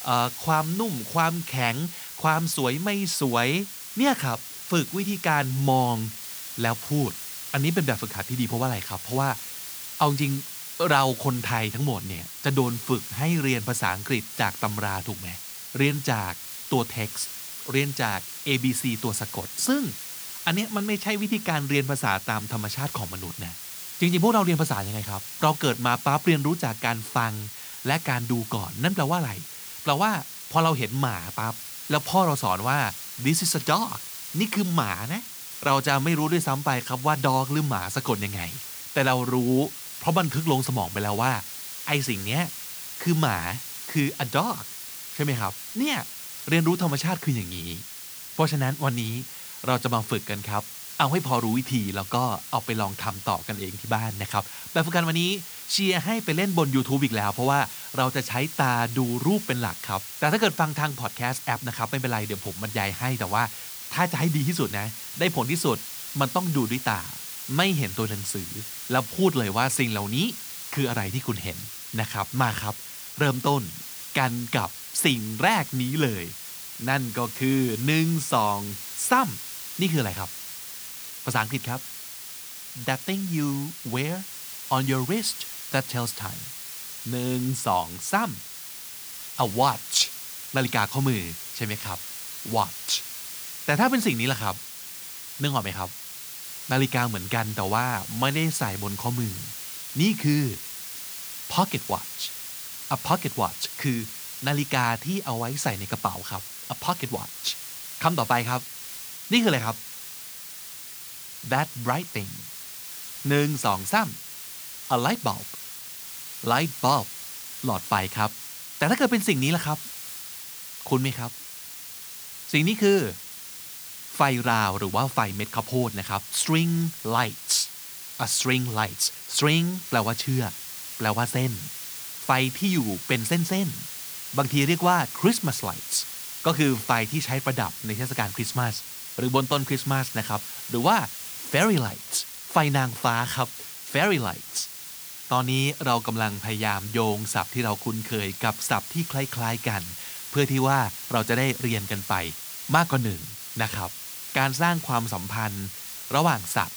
ความนุ่มความแข็งความสวยไม่สวยเนี่ยครับฝึกวิธีการมองแล้วพูดอันนี้เป็นแบบฝึกหัดที่ดีเพราะว่าอะไรครับเพราะว่าเอาจริงเราคนไทยทั้งหมดเนี่ยจะโดนฝึกให้เรียนภาษาอังกฤษจากตำราถูกไหมเรียนจากตัวเท็กซ์เรียนจาก ABC ตัวสะกดซึ่งอันนี้มันไม่ใช่วิธีการเรียนภาษาตามธรรมชาติของมนุษย์นะจริงๆพวกเราเรียนภาษายัางไงครับเราเกิดมาปั๊บเรียนรู้จากการฟังและการดูก่อนนั่นแปลว่าอะไรแปลว่าพอเราเห็นหมาปับ๊บแล้วพ่อเราสอนว่า this is a dog นี่คือหมานะเราจะไม่รู้ด้วยซ้ําไปครับว่า dog หรือหมาสะกดยังไงแต่เรารู้เพราะบันทึกลงสมองไปแล้วว่าไอสิ่งนี้คือหมาคือ a dog ใช่ไหมครับเนี่ยเรียนรู้ธรรมชาติคืออย่างนี้เพราะฉะนั้นวันนี้เราจะมาฝึกกันครับเอาให้พอรู้วิธีแล้วก็เอาไปลองทําต่อกันเองที่บ้านนะครับแบบฝึกกันวันนี้เชียร์ให้ไปเล่นบน YouTube อีกแล้วเพราะว่าเราจะใช้ตาดูรูปเป็นหลักครับแต่ถ้าเกิดฟังทางพอดแคสต์แอปนะครับไม่เป็นไรเดี๋ยวผมมันยยใหย่ให้แต่ว่าถ้าจะให้ดีที่สุดนะได้ผลที่สุดมันต้องดูด้วยตาไม่เห็นตัวหนังสือแล้วพูดเลยว่าสิ่งเหล่านี้คืออะไรที่คุณเห็นนะครับมาครับเริ่มต้นกันกับสิ่งแรกนี้เลยนั่นก็คือหนึ่งสองซำนี่คืออะไรครับภาษาอังกฤษครับ that thing you wear on your wrist that tells time หนึ่งสองซำ a watch นาฬิกาข้อมือใช่ไหมครับ watch แต่ถ้าเป็นสิ่งนี้ล่ะครับนึกออกไหมครับนาฬิกาเหมือนกันแต่ว่าไม่ได้ใส่บนข้อมือนี่คือ pocket watch a pocket watch คือนาฬิกาที่เอาไว้ใส่ในกระเป๋าครับ a pocket watch คำต่อไปครับนี่คืออะไรครับ that bright thing 1, นึ a light bulb light bulb หลอดไฟครับแต่ถ้าเกิดเป็นสิ่งนี้ล่ะครับคุณไหมครับสิ่งนี้คือไฟราวหรือว่าไฟเม็ดกระโพรนะครับ string lights a string lights string แปลว่าเชือกแปลว่าเส้นไฟที่อยู่เป็นเส้นเส้นบางทีเรียกว่า Christmas lights ก็คือไฟที่ใช้ประดับในเทศกาลคริสต์มาสหรือบนต้นคริสต์มาสนะครับหรือว่า fairy lights ไฟนางฟ้าครับ fairy lights ตอนนี้เรากำลังพยายามโยงศัพท์ที่เราคุ้นเคยกับศัพท์ที่คล้ายๆกันเพื่อที่ว่าเราจะได้เรียนกันไปมากกว่าหนึ่งนะครับการสร้างความสัมพันธ์ระหว่างศัพ